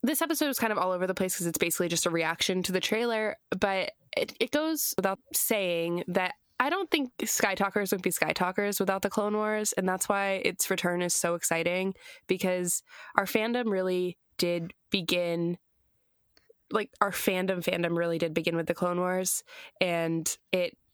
this episode is kind of all over the place cuz it's basically just a reaction to the trailer but it it goes without saying that I don't think Sky Talkers would be Sky Talkers without the Clone Wars, and that's why its return is so exciting, because our fandom really did begin like our fandom fandom really did begin with the Clone Wars and it